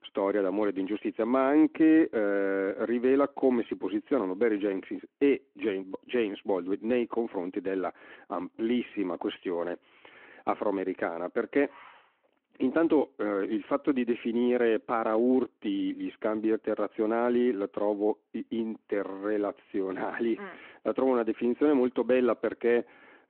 storia d'amore e di ingiustizia, ma anche eh, rivela come si posizionano Barry Jenkins e James Baldwin nei confronti della amplissima questione afroamericana. Perché. Intanto eh, il fatto di definire paraurti gli scambi interrazionali la trovo interrelazionali, la trovo una definizione molto bella perché